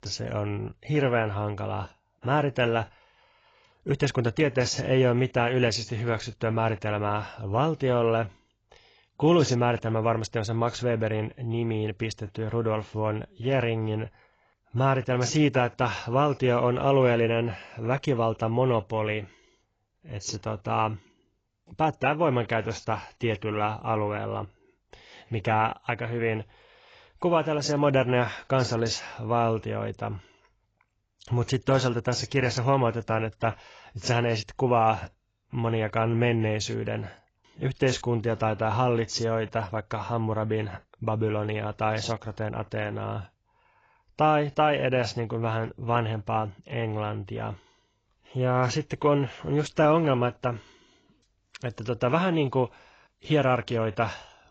se on hirveän hankala määritellä, Yhteiskuntatieteessä ei ole mitään yleisesti hyväksyttyä määritelmää valtiolle. Kuuluisi määritelmä varmasti on se Max Weberin nimiin pistetty Rudolf von Jeringin määritelmä siitä, että valtio on alueellinen väkivaltamonopoli, että se tota, päättää voimankäytöstä tietyllä alueella, mikä aika hyvin kuvaa tällaisia moderneja kansallisvaltioita. Mutta sitten toisaalta tässä kirjassa huomautetaan, että sehän ei sitten kuvaa moniakaan menneisyyden yhteiskuntia tai, tai hallitsijoita, vaikka Hammurabin Babylonia tai Sokraten Ateenaa tai, tai edes niinku vähän vanhempaa Englantia. Ja sitten kun on just tämä ongelma, että, että tota, vähän niin hierarkioita